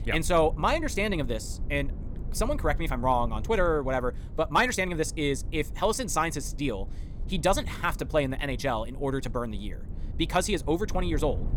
And so, my understanding of this, and someone correct me if I'm wrong on Twitter or whatever, but my understanding of this is if Hellison signs his deal, he doesn't have to play in the NHL in order to burn the year. Because he is over twenty years old,